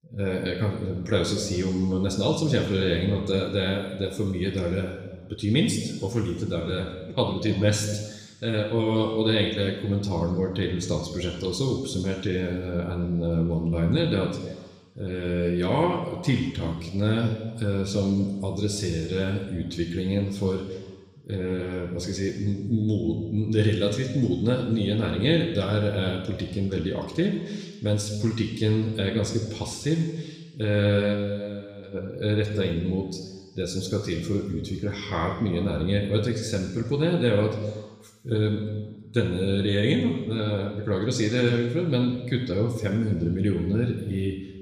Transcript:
jeg, jeg pleier også å si om nesten alt som kommer fra regjeringen at det, det er for mye der det betyr minst, og for lite der det hadde betydd mest. Og, og det er egentlig kommentaren vår til statsbudsjettet også, oppsummert i an one-liner, det at ja, tiltakene som adresserer utviklingen for hva skal jeg si, moden, relativt modne nye næringer, der er politikken veldig aktiv, mens politikken er ganske passiv. Retta inn mot det som skal til for å utvikle helt nye næringer, og et eksempel på det, det er jo at denne regjeringen da, å si det, Vilfred, men kutta jo 500 millioner i